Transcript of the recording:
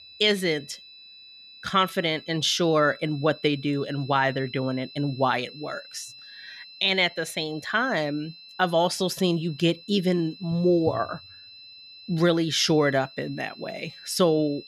isn't Confident and sure in what they do and why they're doing it and why it works. And at the same time, I've also seen you get even more really shored up in that way. So